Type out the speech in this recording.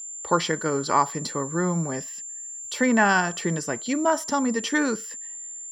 Portia goes off into a room with Trina. Trina's like, You must tell me the truth.